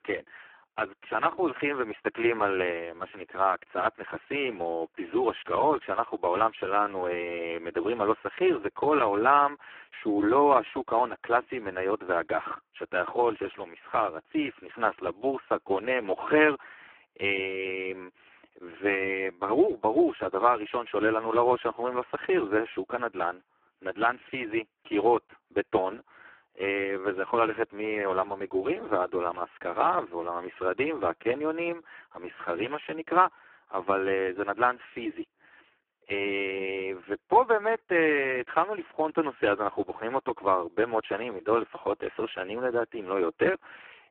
כן. אז כשאנחנו הולכים ומסתכלים על uh, מה שנקרא הקצאת נכסים או פיזור השקעות כשאנחנו בעולם שלנו uh, מדברים על לא שכיר זה כל העולם שהוא לא השוק ההון הקלאסי מניות ואג"ח שאתה יכול שיש לו מסחר רציף נכנס לבורסה קונה מוכר. Uh, וברור ברור שהדבר הראשון שעולה לנו לראש שאנחנו אומרים לו שכיר זה שוק הנדל"ן, נדל"ן פיזי, קירות, בטון, וזה יכול ללכת מעולם המגורים ועד עולם ההשכרה ועולם המשרדים והקניונים, המסחרי מה שנקרא, אבל זה נדל"ן פיזי. ופה באמת התחלנו לבחון את הנושא אז אנחנו בוחנים אותו כבר הרבה מאוד שנים, עידו לפחות 10 שנים לדעתי אם לא יותר.